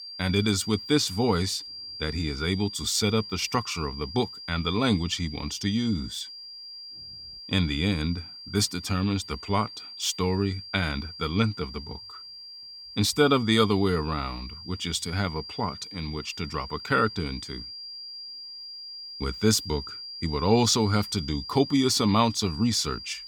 and it is with this voice that he is able to set up the structure of the book and the language he wants to use. In the end, this determines the plot, story, and the length of the book, instead of the other way around, which is to have a plot in which to drop a character into. With this book, he would also have to do copious amounts of research,